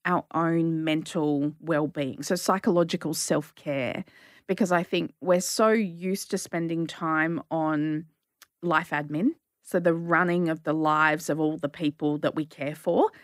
our own mental well-being so psychological self-care because i think we're so used to spending time on life admin so the running of the lives of all the people that we care for